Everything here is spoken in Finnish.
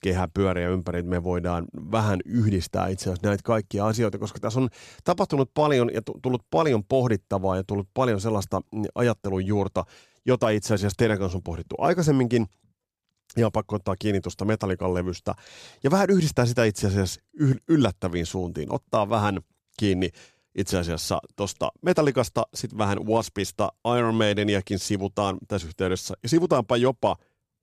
pyöriä ympäri, että me voidaan vähän yhdistää itse asiassa näitä kaikkia asioita, koska tässä on tapahtunut paljon ja tullut paljon pohdittavaa ja tullut paljon sellaista ajattelun juurta, jota itse asiassa teidän kanssa on pohdittu aikaisemminkin. Ja on pakko ottaa kiinni tuosta levystä. Ja vähän yhdistää sitä itse asiassa yllättäviin suuntiin. Ottaa vähän kiinni itse asiassa tuosta metallikasta, sitten vähän Waspista, Iron Maideniakin sivutaan tässä yhteydessä. Ja sivutaanpa jopa